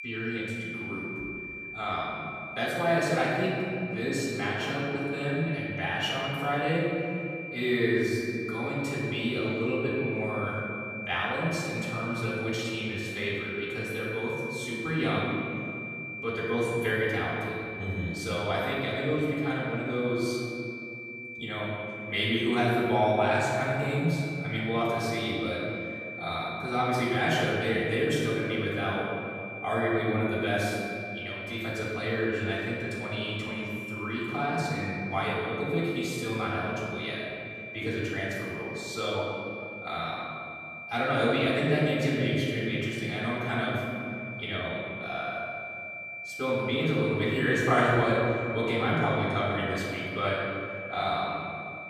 group. Um that's why i said i think this matchup with them and basha on friday is going to be a little bit more balanced in terms of which team is favored because they're both super young but they're both very talented mm-hmm. so i think i think it'll just be kind of one of those you know maybe who has the ball last kind of games i mean we'll have to see but because um, obviously basha they're, they're still going to be without arguably one of the best you know defensive players, and I think the twenty twenty three class and Wyatt Milkovic he's still not eligible yet because of transfer rules. So um, I don't know. It'll be. I think that game's going to be extremely interesting. I know I'm kind of you know uh, spilling the beans a little bit here as far as what what game I'm probably covering this week, but um,